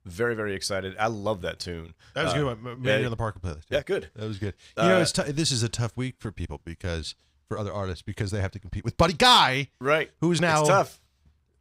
Very very excited. I love that tune. That was um, good. Made it on the park playlist. Yeah. yeah, good. That was good. You uh, know, it's t- this is a tough week for people because for other artists because they have to compete with Buddy Guy, right? Who's now it's tough.